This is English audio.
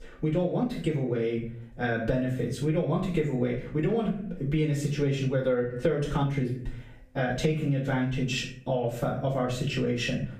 we don't want to give away uh, benefits, we don't want to give away, we don't want to be in a situation where there are third countries uh, taking advantage of uh, of our situation.